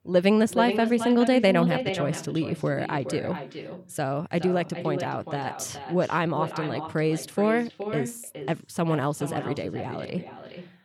living this life every single day they don't have the choice to leave where i do so i do like to point out that what i'm often like praised for is ev- someone else's everyday reality